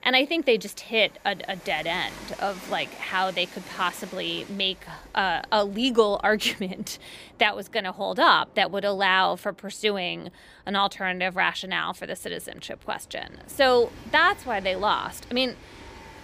And I think they just hit a, a dead end of like how they could possibly make a, a legal argument that was going to hold up that would allow for pursuing an alternative rationale for the citizenship question. So that's why they lost. I mean,